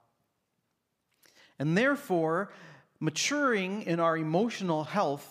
and therefore maturing in our emotional health